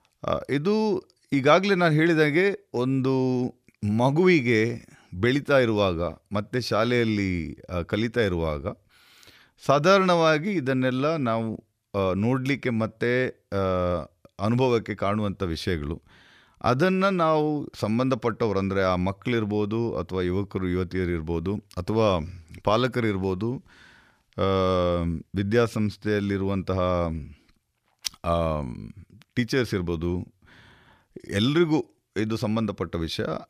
ಇದು ಈಗಾಗಲೇ ನಾನು ಹೇಳಿದಾಗೆ ಒಂದು ಮಗುವಿಗೆ ಬೆಳೀತಾ ಇರುವಾಗ ಮತ್ತು ಶಾಲೆಯಲ್ಲಿ ಕಲಿತಾ ಇರುವಾಗ ಸಾಧಾರಣವಾಗಿ ಇದನ್ನೆಲ್ಲ ನಾವು ನೋಡಲಿಕ್ಕೆ ಮತ್ತೆ ಅನುಭವಕ್ಕೆ ಕಾಣುವಂಥ ವಿಷಯಗಳು ಅದನ್ನು ನಾವು ಸಂಬಂಧಪಟ್ಟವ್ರು ಅಂದರೆ ಆ ಮಕ್ಕಳಿರ್ಬೋದು ಅಥವಾ ಯುವಕರು ಯುವತಿಯರಿರ್ಬೋದು ಅಥವಾ ಪಾಲಕರಿರ್ಬೋದು ವಿದ್ಯಾಸಂಸ್ಥೆಯಲ್ಲಿರುವಂತಹ ಟೀಚರ್ಸ್ ಇರ್ಬೋದು ಎಲ್ರಿಗೂ ಇದು ಸಂಬಂಧಪಟ್ಟ ವಿಷಯ